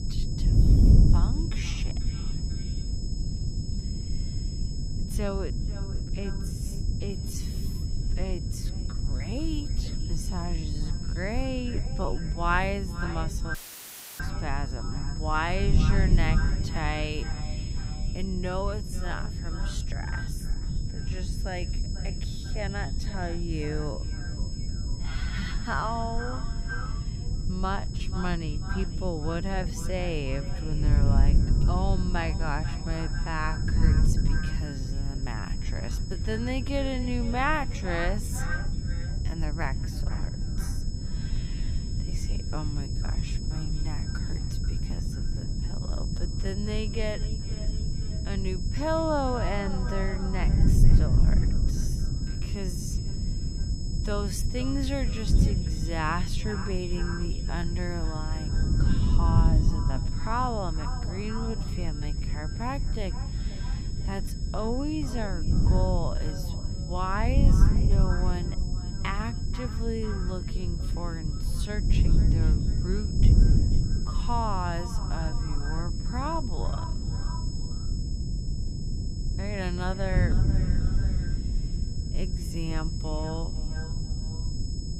to function. And so it it's it's it's great massage is great but why is the muscle spasm why is your neck tight and no it's not from stress they're just like i cannot tell you how much money people would have saved when they're like oh my gosh my back hurts because of the mattress but then they get a new mattress and their back still hurts they say oh my gosh my neck hurts because of the pillow but then they get a new pillow and their neck still hurts because those things are just exacerbating the underlying cause of the problem at Greenwood Family Chiropractic. That's always our goal is why is no one actively looking for and searching the root cause of your problem? Right. Another example,